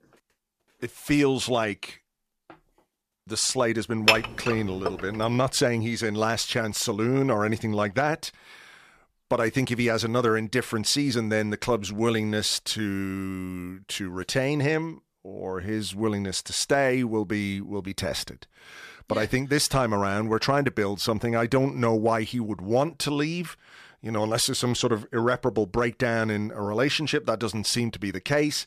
it feels like the slate has been wiped clean a little bit. And I'm not saying he's in last chance saloon or anything like that. But I think if he has another indifferent season, then the club's willingness to to retain him or his willingness to stay will be will be tested. But I think this time around, we're trying to build something. I don't know why he would want to leave, you know, unless there's some sort of irreparable breakdown in a relationship. That doesn't seem to be the case.